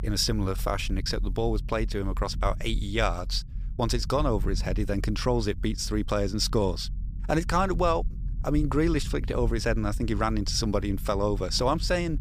in a similar fashion, except the ball was played to him across about eighty yards. Once it's gone over his head, he then controls it, beats three players and scores. And it's kinda of, well, I mean Grealish flicked it over his head and I think he ran into somebody and fell over. So I'm saying